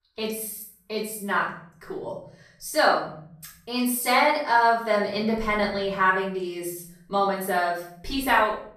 it's it's not cool. So instead of them independently having these moments of peace out